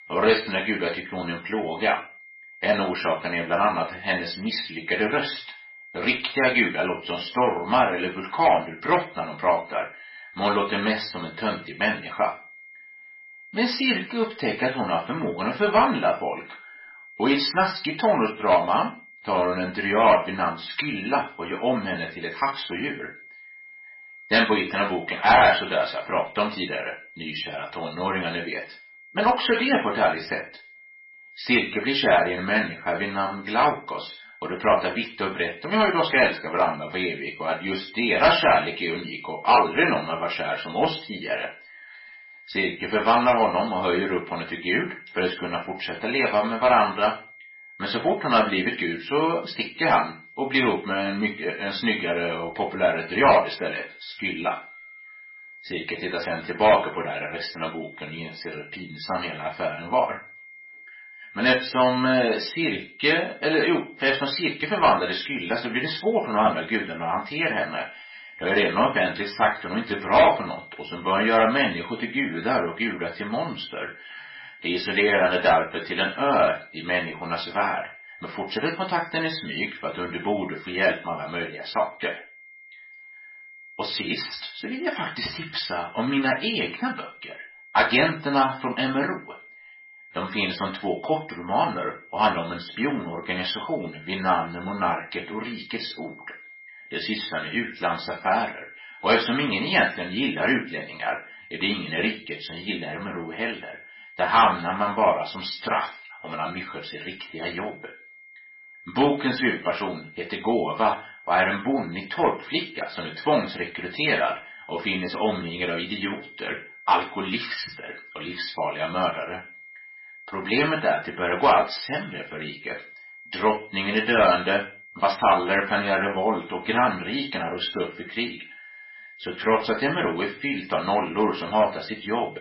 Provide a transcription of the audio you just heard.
och resten av gudar tycker hon är en plåga. En orsak är bland annat hennes misslyckade röst. Riktiga gudar låter som stormar eller vulkanerbrott när de pratar, men hon låter mest som en töntig människa. Men Cirke upptäcker att hon har förmågan att förvandla folk, och i ett snaskigt tonårsdrama tar hon en dryad vid namn Skylla och gör om henne till ett havsodjur. Den biten av boken är sådär som jag pratade om tidigare, nykära tonåringar ni vet. Men också det på ett ärligt sätt. Cirke blir kär i en människa vid namn Glaukos, och de pratar vitt och brett om hur de ska älska varandra för evigt och att just deras kärlek är unik och aldrig någon har varit kär som oss tidigare. Cirke förvandlar honom och höjer upp honom till gud, för att kunna fortsätta leva med varandra. Men så fort han har blivit gud så sticker han och blir upp med en, mycket, en snyggare och populärare dryad istället, Skylla. Cirke tittar sedan tillbaka på det här resten av boken och inser hur pinsam hela affären var. Men eftersom Cirke förvandlade Skylla så blir det svårt för de andra gudarna att hantera henne. Då är hon redan offentligt sagt att hon inte är bra på något och som börjar göra människor till gudar och gudar till monster. Det är isolerande därför till en ö i människornas värld, men fortsätter kontakten i smyg för att under bordet få hjälp med alla möjliga saker. Och sist så vill jag faktiskt tipsa om mina egna böcker, Agenterna från MRO. De finns som två kortromaner och handlar om en spionorganisation vid namn Monarket och Rikets Ord. Det sysslar med utlandsaffärer, och eftersom ingen egentligen gillar utlänningar är det ingen i riket som gillar det med ro heller. Där hamnar man bara som straff om man har misskött sitt riktiga jobb. Bokens huvudperson heter Gova och är en bonnig torpflicka som är tvångsrekryterad och finner sig av idioter, alkoholister och livsfarliga mördare. Problemet är att det börjar gå allt sämre för riket. Drottningen är döende, basaller planerar revolt och grannrikarna rustar upp för krig. Så trots att MRO är fyllt av nollor som hatar sitt jobb